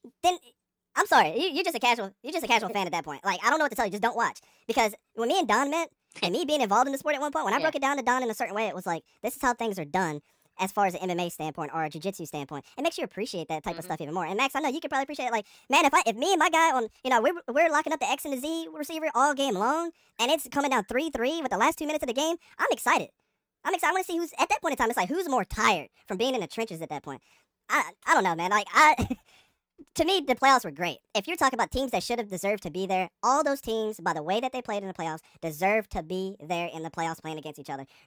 then – I'm sorry, you you're just a casual you're just a casual fan at that point. Like I don't know what to tell you, just don't watch. Because when me and Don met and me being involved in the sport at one point, when I yeah. broke it down to Don in a certain way, it was like, This is how things are done as far as the MMA standpoint or a jiu-jitsu standpoint. It makes you appreciate that type mm-hmm. of stuff even more. And Max, I know you could probably appreciate it. Like, man, if I if me and my guy on you know, we we're, we're locking up the X and the Z receiver all game long and it's coming down 3-3 with the last 2 minutes of the game. I'm excited. I'm excited. I want to see who's at that point in time it's like who's more tired from being in the trenches at that point. I I don't know, man. Like I to me the playoffs were great. If you're talking about teams that should have deserved to be there all those teams, by the way that they played in the playoffs, deserve to be there in the playoffs playing against each other.